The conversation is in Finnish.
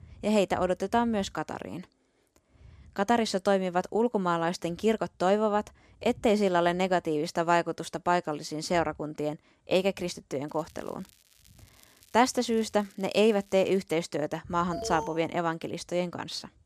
ja heitä odotetaan myös Katariin. Katarissa toimivat ulkomaalaisten kirkot toivovat, ettei sillä ole negatiivista vaikutusta paikallisiin seurakuntien eikä kristittyjen kohteluun. Tästä syystä ne eivät tee yhteistyötä maahan saapuvien evankelistojen kanssa.